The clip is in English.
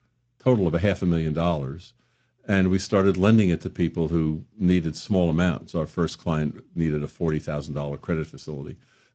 a total of a half a million dollars, and we started lending it to people who needed small amounts. Our first client needed a forty thousand dollar credit facility,